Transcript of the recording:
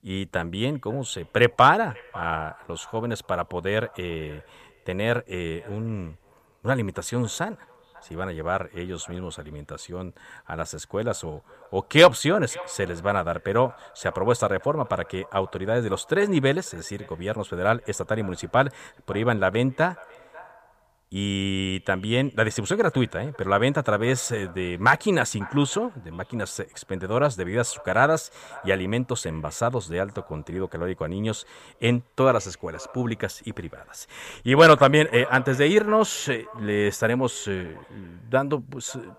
y también cómo se prepara a los jóvenes para poder eh, tener eh, un, una alimentación sana si van a llevar ellos mismos alimentación a las escuelas o, o qué opciones se les van a dar pero se aprobó esta reforma para que autoridades de los tres niveles es decir gobierno federal estatal y municipal prohíban la venta y también la distribución gratuita, ¿eh? pero la venta a través de máquinas incluso de máquinas expendedoras de bebidas azucaradas y alimentos envasados de alto contenido calórico a niños en todas las escuelas públicas y privadas. Y bueno, también eh, antes de irnos eh, le estaremos eh, dando pues,